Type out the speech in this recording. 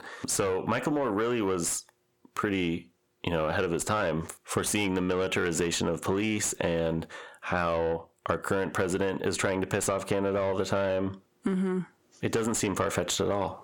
so michael moore really was pretty you know ahead of his time foreseeing the militarization of police and how our current president is trying to piss off canada all the time mm-hmm. it doesn't seem far-fetched at all